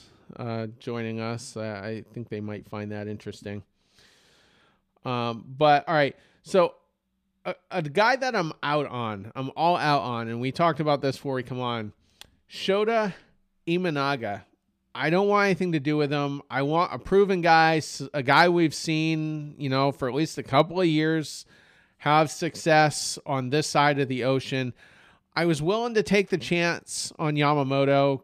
uh, joining us uh, i think they might find that interesting um, but all right so a, a guy that i'm out on i'm all out on and we talked about this before we come on shoda imanaga I don't want anything to do with him. I want a proven guy, a guy we've seen, you know, for at least a couple of years, have success on this side of the ocean. I was willing to take the chance on Yamamoto